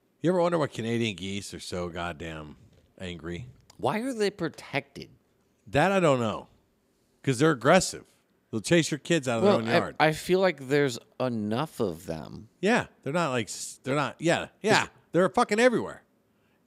you ever wonder why Canadian geese are so goddamn angry? Why are they protected? That I don't know. Because they're aggressive. They'll chase your kids out of well, their own yard. I, I feel like there's enough of them. Yeah, they're not like they're not yeah, yeah. It's, they're fucking everywhere.